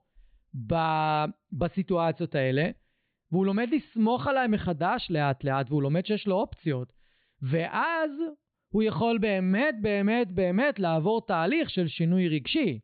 ב... בסיטואציות האלה. והוא לומד לסמוך עליי מחדש לאט לאט, והוא לומד שיש לו אופציות. ואז הוא יכול באמת באמת באמת לעבור תהליך של שינוי רגשי.